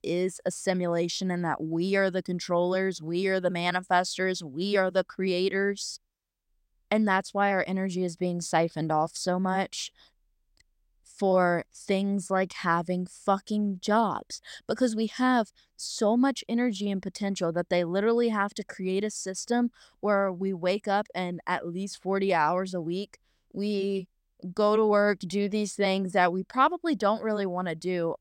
is a simulation and that we are the controllers, we are the manifestors, we are the creators. And that's why our energy is being siphoned off so much. For things like having fucking jobs, because we have so much energy and potential that they literally have to create a system where we wake up and at least 40 hours a week, we go to work, do these things that we probably don't really want to do,